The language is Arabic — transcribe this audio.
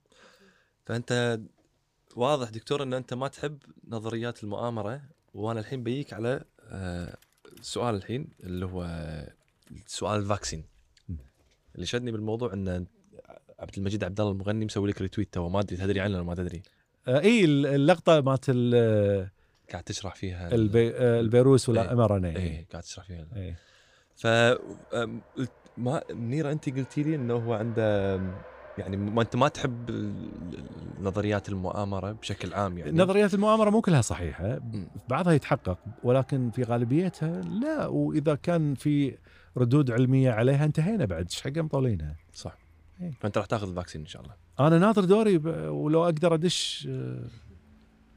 فانت واضح دكتور ان انت ما تحب نظريات المؤامره وانا الحين بيك على سؤال الحين اللي هو سؤال الفاكسين اللي شدني بالموضوع ان عبد المجيد عبد الله المغني مسوي لك ريتويت تو ما ادري تدري عنه ولا ما تدري اي آه إيه اللقطه مات قاعد تشرح فيها البي آه الفيروس ولا اي نعم. أيه. قاعد تشرح فيها أيه. ف آه م- ما منيره انت قلتي لي انه هو عنده يعني ما انت ما تحب نظريات المؤامره بشكل عام يعني نظريات المؤامره مو كلها صحيحه بعضها يتحقق ولكن في غالبيتها لا واذا كان في ردود علميه عليها انتهينا بعد ايش حق مطولينها صح إيه؟ فانت راح تاخذ الفاكسين ان شاء الله انا ناظر دوري ب... ولو اقدر ادش